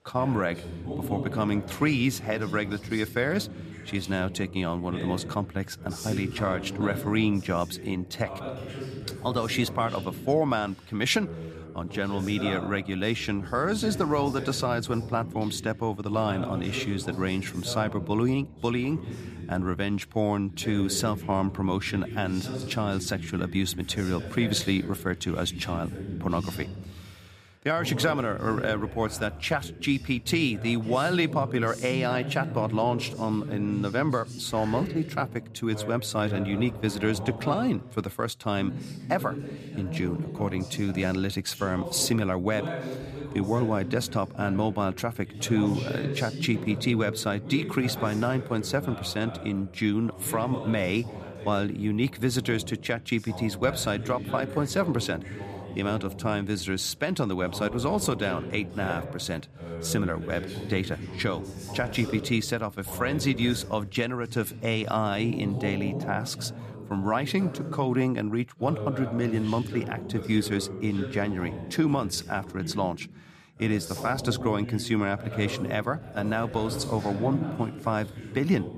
Comreg before becoming three's head of regulatory affairs. She is now taking on one of the most complex and highly charged refereeing jobs in tech. Although she's part of a four man commission on general media regulation, hers is the role that decides when platforms step over the line on issues that range from cyberbullying bullying, bullying and revenge porn to self harm promotion and child sexual abuse material previously referred to as child pornography. The Irish Examiner reports that ChatGPT, the wildly popular AI chatbot launched on in November, saw monthly traffic to its website and unique visitors decline for the first time ever in June, according to the analytics firm SimilarWeb. The worldwide desktop and mobile traffic to uh, ChatGPT website decreased by 9.7% in June from May, while unique visitors to ChatGPT's website dropped 5.7%. The amount of time visitors spent on the website was also down 8.5%. Similar web data show. ChatGPT set off a frenzied use of generative AI in daily tasks from writing to coding and reached 100 million monthly active users in January two months after its launch it is the fastest growing consumer application ever and now boasts over 1.5 billion